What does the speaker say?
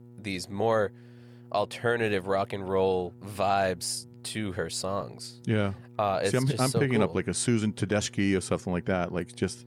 these more alternative rock and roll vibes to her songs. Yeah, uh, it's see, I'm, just I'm so picking cool. up like a Susan Tedeschi or something like that, like just